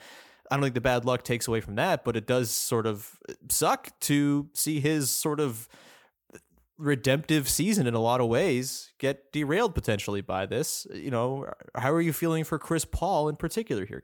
I don't think the bad luck takes away from that, but it does sort of suck to see his sort of redemptive season in a lot of ways get derailed potentially by this. You know, how are you feeling for Chris Paul in particular here,